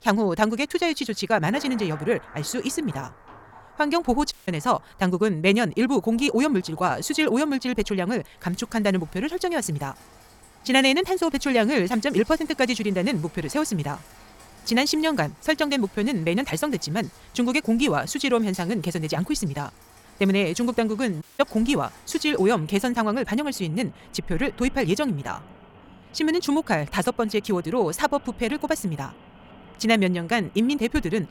향후 당국의 투자유치 조치가 많아지는지 여부를 알수 있습니다. 환경보호 측면에서 당국은 매년 일부 공기 오염 물질과 수질 오염 물질 배출량을 감축한다는 목표를 설정해 왔습니다. 지난해에는 탄소 배출량을 3.1%까지 줄인다는 목표를 세웠습니다. 지난 10년간 설정된 목표는 매년 달성됐지만 중국의 공기와 수질 오염 현상은 개선되지 않고 있습니다. 때문에 중국 당국은 직접 공기와 수질 오염 개선 상황을 반영할 수 있는 지표를 도입할 예정입니다. 신문은 주목할 다섯 번째 키워드로 사법부패를 꼽았습니다. 지난 몇 년간 인민 대표들은